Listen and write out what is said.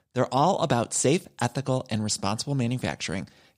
they're all about safe, ethical and responsible manufacturing.